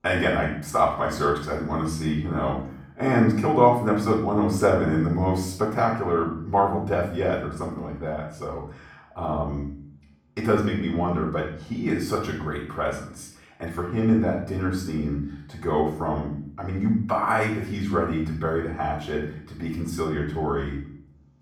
and again, I stopped my search because I didn't want to see, you know, and killed off in episode 107 in the most spectacular Marvel death yet or something like that. So um, it does make me wonder, but he is such a great presence. And for him in that dinner scene to go from I mean you buy that he's ready to bury the hatchet, to be conciliatory,